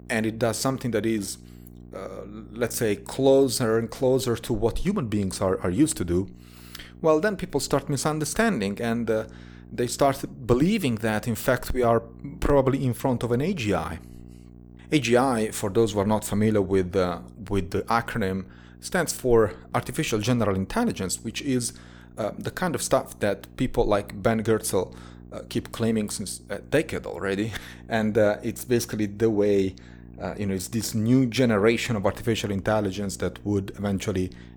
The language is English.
and it does something that is, uh, let's say, closer and closer to what human beings are, are used to do. Well, then people start misunderstanding and uh, they start believing that in fact we are probably in front of an AGI. AGI, for those who are not familiar with the, with the acronym, stands for artificial general intelligence, which is um, the kind of stuff that people like ben goertzel uh, keep claiming since a decade already and uh, it's basically the way uh, you know it's this new generation of artificial intelligence that would eventually